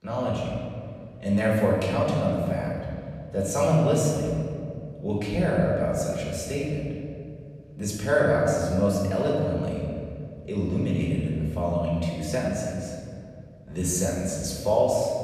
and therefore counting on the fact that someone listening will care about such a statement this paradox is most eloquently illuminated in the following two sentences this sentence is false